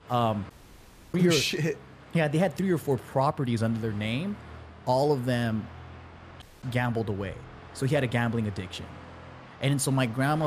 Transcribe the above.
um, three, oh, or, shit. yeah, they had three or four properties under their name. All of them just gambled away. So he had a gambling addiction, and so my